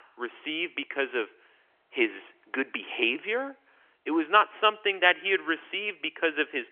receive because of his good behavior it was not something that he had received because of his,